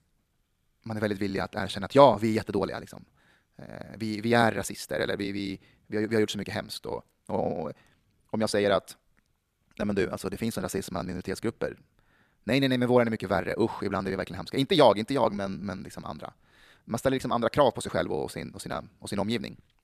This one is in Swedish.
man är väldigt villig att erkänna att ja, vi är jättedåliga. liksom vi, vi är rasister, eller vi, vi, vi har gjort så mycket hemskt. Och, och om jag säger att nej men du alltså det finns en rasism av minoritetsgrupper. Nej, nej, nej, men våran är mycket värre. Usch, ibland är vi verkligen hemska. Inte jag, inte jag, men, men liksom andra. Man ställer liksom andra krav på sig själv och sin, och, sina, och sin omgivning.